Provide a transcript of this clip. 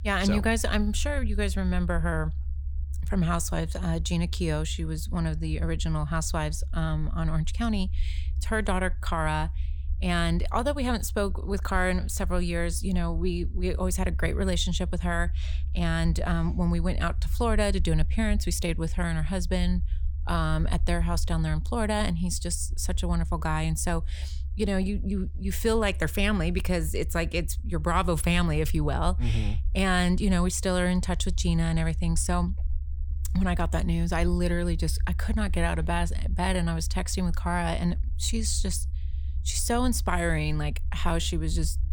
Yeah, and so, you guys, I'm sure you guys remember her from housewives uh, gina keogh she was one of the original housewives um, on orange county it's her daughter cara and although we haven't spoke with Cara in several years you know we we always had a great relationship with her and um, when we went out to florida to do an appearance we stayed with her and her husband um, at their house down there in florida and he's just such a wonderful guy and so you know you, you, you feel like they're family because it's like it's your bravo family if you will mm-hmm. and you know we still are in touch with gina and everything so when i got that news i literally just i could not get out of bed and i was texting with kara and she's just she's so inspiring like how she was just